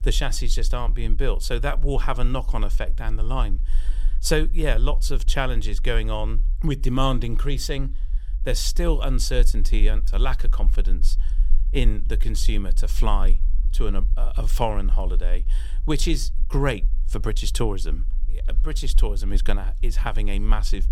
The chassis just aren't being built. So that will have a knock on effect down the line. So, yeah, lots of challenges going on with demand increasing there's still uncertainty and a lack of confidence in the consumer to fly to an, a, a foreign holiday which is great for british tourism british tourism is going is having a massive